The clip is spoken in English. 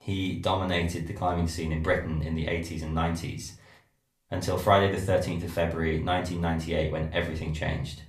He dominated the climbing scene in Britain in the 80s and 90s, until Friday, the 13th of February, 1998, when everything changed.